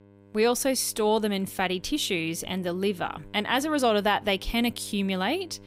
We also store them in fatty tissues and the liver. And as a result of that, they can accumulate.